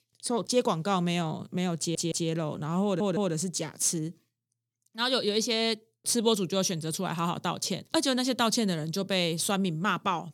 受接广告没有没有揭露，然后或者是假吃，然后有有一些。吃播主就选择出来好好道歉，而且那些道歉的人就被酸敏骂爆